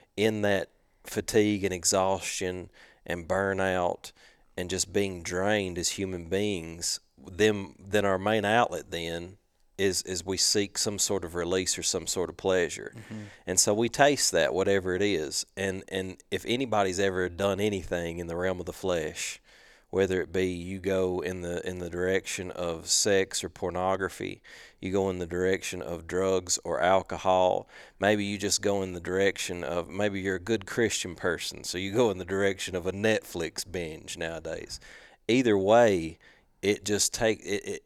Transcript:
in that fatigue and exhaustion and burnout and just being drained as human beings them then our main outlet then is, is we seek some sort of release or some sort of pleasure mm-hmm. and so we taste that whatever it is and and if anybody's ever done anything in the realm of the flesh whether it be you go in the in the direction of sex or pornography you go in the direction of drugs or alcohol maybe you just go in the direction of maybe you're a good Christian person so you go in the direction of a Netflix binge nowadays either way it just take it, it